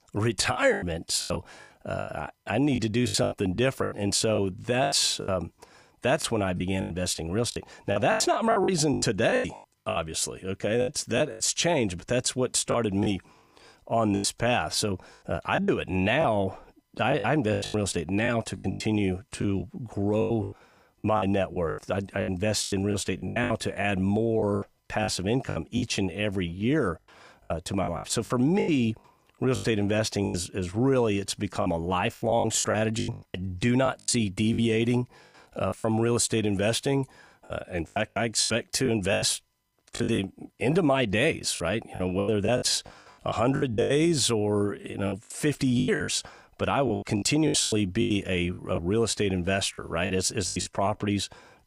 retirement. So uh, I need to do something different. And so that's, um, that's when I began investing in real estate. Now, that's not my reason today, obviously. Okay. That's that, it's changed, but that's what started me on this path. So uh, I do it now. I, I invest in real estate now to continue to grow my net worth. I, I invest in real estate now to add more passive income each and every year uh, to my life so for me real estate investing is, is really it's become a lifelong strategy i do not see deviating uh, from real estate investing uh, in fact i expect to invest to the end of my days right you know whether that's 100 days or you know 50 years but i will continuously be a, a real estate investor right as, as these properties